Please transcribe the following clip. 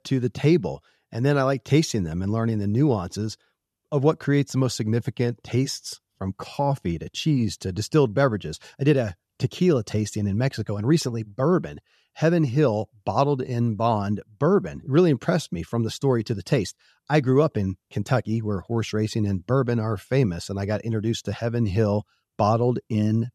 to the table. And then I like tasting them and learning the nuances of what creates the most significant tastes from coffee to cheese to distilled beverages. I did a tequila tasting in Mexico and recently bourbon, Heaven Hill Bottled in Bond bourbon it really impressed me from the story to the taste. I grew up in Kentucky where horse racing and bourbon are famous and I got introduced to Heaven Hill Bottled in